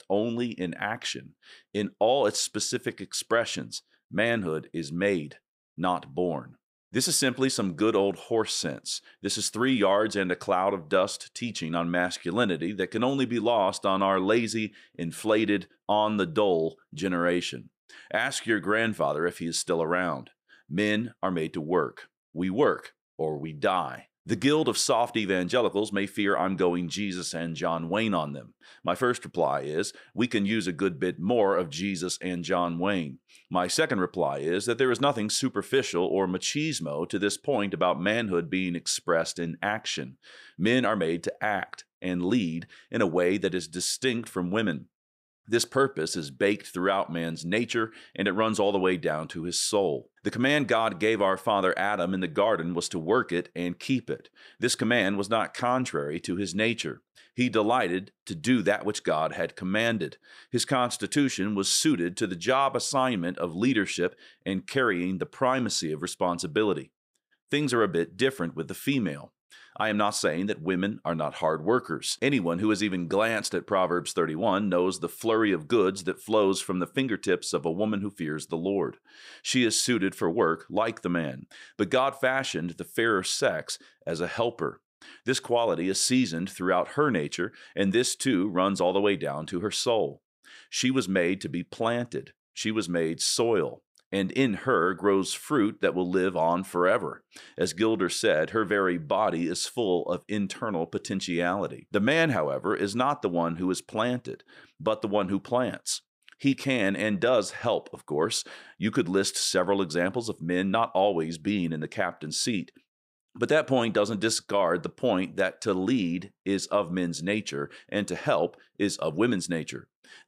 only in action. In all its specific expressions, manhood is made, not born. This is simply some good old horse sense. This is three yards and a cloud of dust teaching on masculinity that can only be lost on our lazy, inflated, on the dole generation. Ask your grandfather if he is still around. Men are made to work. We work or we die. The guild of soft evangelicals may fear I'm going Jesus and John Wayne on them. My first reply is, we can use a good bit more of Jesus and John Wayne. My second reply is that there is nothing superficial or machismo to this point about manhood being expressed in action. Men are made to act and lead in a way that is distinct from women. This purpose is baked throughout man's nature and it runs all the way down to his soul. The command God gave our father Adam in the garden was to work it and keep it. This command was not contrary to his nature. He delighted to do that which God had commanded. His constitution was suited to the job assignment of leadership and carrying the primacy of responsibility. Things are a bit different with the female. I am not saying that women are not hard workers. Anyone who has even glanced at Proverbs 31 knows the flurry of goods that flows from the fingertips of a woman who fears the Lord. She is suited for work like the man, but God fashioned the fairer sex as a helper. This quality is seasoned throughout her nature, and this too runs all the way down to her soul. She was made to be planted, she was made soil. And in her grows fruit that will live on forever. As Gilder said, her very body is full of internal potentiality. The man, however, is not the one who is planted, but the one who plants. He can and does help, of course. You could list several examples of men not always being in the captain's seat. But that point doesn't discard the point that to lead is of men's nature and to help is of women's nature.